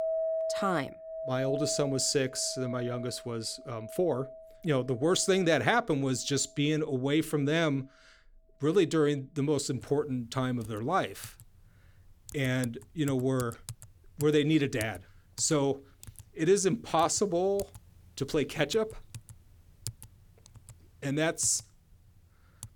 time. My oldest son was six, and my youngest was um, four. You know, the worst thing that happened was just being away from them really during the most important time of their life and, you know, where, where they need a dad. So, it is impossible to play catch up. And that's,